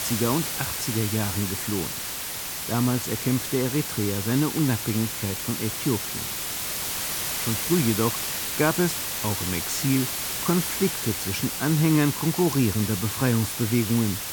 1970er und 80er Jahren geflohen. Damals erkämpfte Eritrea seine Unabhängigkeit von Äthiopien. Schon früh jedoch gab es, auch im Exil, Konflikte zwischen Anhängern konkurrierender Befreiungsbewegungen,